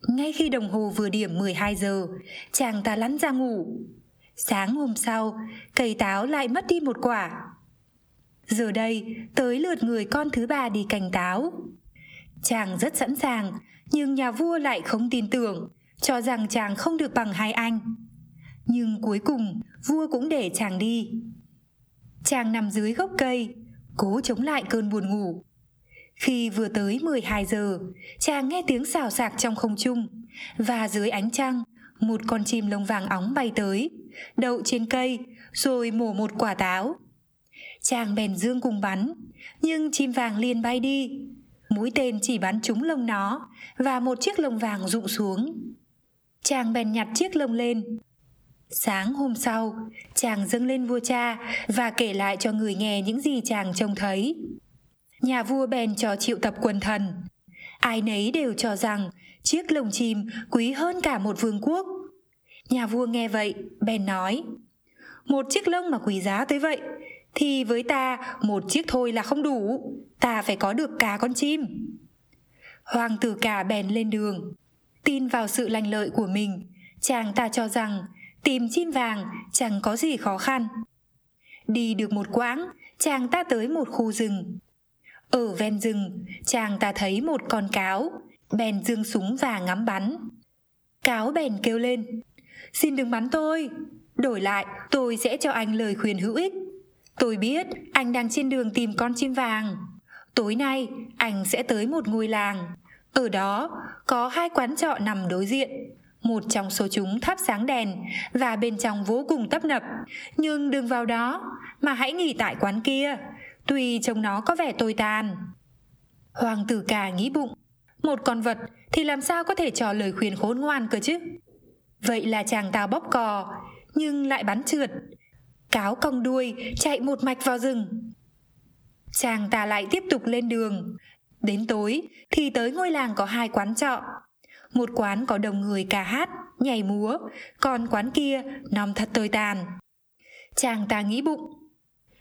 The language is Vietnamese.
Ngay khi đồng hồ vừa điểm 12 giờ, chàng ta lăn ra ngủ. Sáng hôm sau, cây táo lại mất đi một quả. Giờ đây, tới lượt người con thứ ba đi cành táo. Chàng rất sẵn sàng, nhưng nhà vua lại không tin tưởng, cho rằng chàng không được bằng hai anh. Nhưng cuối cùng, vua cũng để chàng đi. Chàng nằm dưới gốc cây, cố chống lại cơn buồn ngủ. Khi vừa tới 12 giờ, chàng nghe tiếng xào sạc trong không trung và dưới ánh trăng, một con chim lông vàng óng bay tới đậu trên cây rồi mổ một quả táo. Chàng Bèn Dương cùng bắn nhưng chim vàng liền bay đi. Mũi tên chỉ bắn trúng lông nó và một chiếc lông vàng rụng xuống. Chàng Bèn nhặt chiếc lông lên. Sáng hôm sau, chàng dâng lên vua cha và kể lại cho người nghe những gì chàng trông thấy. Nhà vua Bèn cho triệu tập quần thần. Ai nấy đều cho rằng chiếc lông chim quý hơn cả một vương quốc. Nhà vua nghe vậy Bèn nói: "Một chiếc lông mà quý giá tới vậy, thì với ta một chiếc thôi là không đủ, ta phải có được cả con chim." Hoàng tử cả bèn lên đường, tin vào sự lành lợi của mình, chàng ta cho rằng tìm chim vàng chẳng có gì khó khăn. Đi được một quãng, chàng ta tới một khu rừng. Ở ven rừng, chàng ta thấy một con cáo, bèn dương súng và ngắm bắn. Cáo bèn kêu lên: xin đừng bắn tôi. Đổi lại, tôi sẽ cho anh lời khuyên hữu ích. Tôi biết anh đang trên đường tìm con chim vàng. Tối nay, anh sẽ tới một ngôi làng. Ở đó, có hai quán trọ nằm đối diện. Một trong số chúng thắp sáng đèn và bên trong vô cùng tấp nập. Nhưng đừng vào đó, mà hãy nghỉ tại quán kia. Tuy trông nó có vẻ tồi tàn. Hoàng tử cà nghĩ bụng. Một con vật thì làm sao có thể trò lời khuyên khốn ngoan cơ chứ? Vậy là chàng ta bóp cò Nhưng lại bắn trượt Cáo cong đuôi chạy một mạch vào rừng Chàng ta lại tiếp tục lên đường Đến tối Thì tới ngôi làng có hai quán trọ Một quán có đồng người ca hát Nhảy múa Còn quán kia nằm thật tồi tàn Chàng ta nghĩ bụng